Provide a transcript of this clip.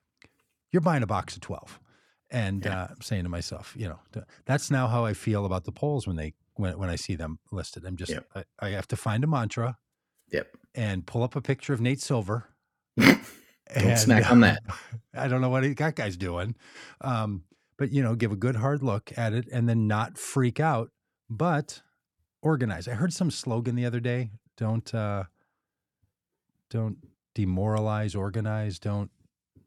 you're buying a box of 12. And I'm yeah. uh, saying to myself, you know, that's now how I feel about the polls when they when, when I see them listed. I'm just, yep. I, I have to find a mantra yep. and pull up a picture of Nate Silver. and, don't snack um, on that. I don't know what he, that guy's doing. Um, but, you know, give a good, hard look at it and then not freak out. But, Organize. I heard some slogan the other day. Don't, uh, don't demoralize, organize. Don't